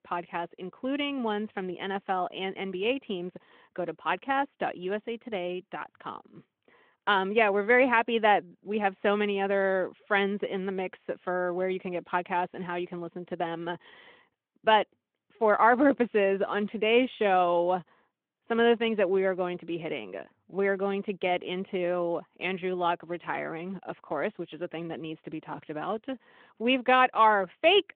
podcasts including ones from the NFL and NBA teams, go to podcast.usatoday.com. Um yeah, we're very happy that we have so many other friends in the mix for where you can get podcasts and how you can listen to them. But for our purposes on today's show, some of the things that we are going to be hitting. We are going to get into Andrew Luck retiring, of course, which is a thing that needs to be talked about. We've got our fake